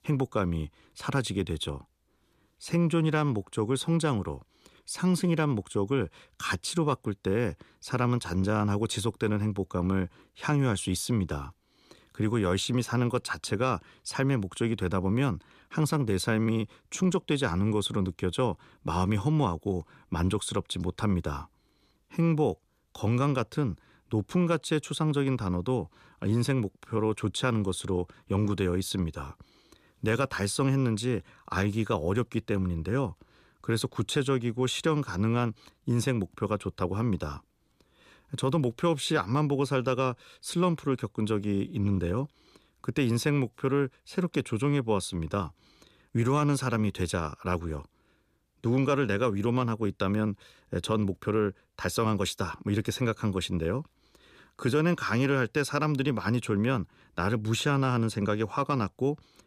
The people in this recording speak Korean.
행복감이 사라지게 되죠. 생존이란 목적을 성장으로, 상승이란 목적을 가치로 바꿀 때 사람은 잔잔하고 지속되는 행복감을 향유할 수 있습니다. 그리고 열심히 사는 것 자체가 삶의 목적이 되다 보면 항상 내 삶이 충족되지 않은 것으로 느껴져 마음이 허무하고 만족스럽지 못합니다. 행복, 건강 같은 높은 가치의 추상적인 단어도 인생 목표로 좋지 않은 것으로 연구되어 있습니다. 내가 달성했는지 알기가 어렵기 때문인데요. 그래서 구체적이고 실현 가능한 인생 목표가 좋다고 합니다. 저도 목표 없이 앞만 보고 살다가 슬럼프를 겪은 적이 있는데요. 그때 인생 목표를 새롭게 조정해 보았습니다. 위로하는 사람이 되자라고요. 누군가를 내가 위로만 하고 있다면 전 목표를 달성한 것이다 뭐 이렇게 생각한 것인데요. 그 전엔 강의를 할때 사람들이 많이 졸면 나를 무시하나 하는 생각에 화가 났고